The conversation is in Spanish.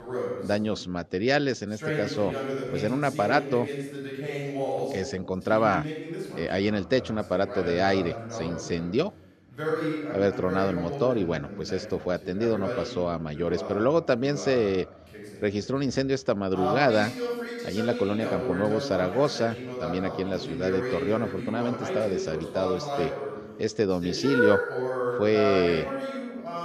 daños materiales en este caso pues en un aparato que se encontraba eh, ahí en el techo un aparato de aire se incendió haber tronado el motor y bueno pues esto fue atendido no pasó a mayores pero luego también se registró un incendio esta madrugada ahí en la colonia campo nuevo zaragoza también aquí en la ciudad de torreón afortunadamente estaba deshabitado este este domicilio fue